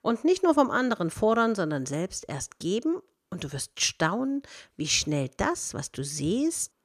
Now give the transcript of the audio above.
Und nicht nur vom anderen fordern, sondern selbst erst geben. Und du wirst staunen, wie schnell das, was du siehst,